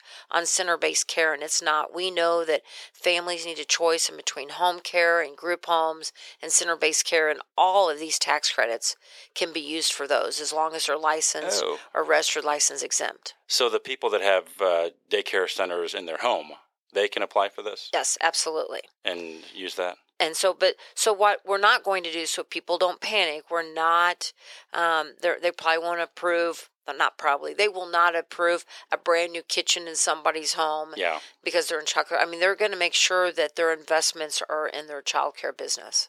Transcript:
on center-based care, and it's not. We know that families need a choice in between home care and group homes and center-based care, and all of these tax credits can be used for those as long as they're licensed oh. or registered license exempt. So the people that have uh, daycare centers in their home, they can apply for this? Yes, absolutely. And use that? And so but so what we're not going to do so people don't panic we're not um they they probably won't approve but not probably they will not approve a brand new kitchen in somebody's home yeah, because they're in chocolate. I mean they're going to make sure that their investments are in their child care business.